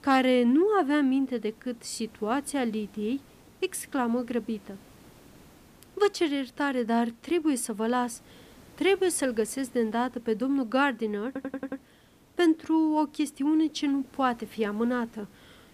care nu avea minte decât situația Lidiei, exclamă grăbită. Vă cer iertare, dar trebuie să vă las, trebuie să-l găsesc de îndată pe domnul Gardiner pentru o chestiune ce nu poate fi amânată.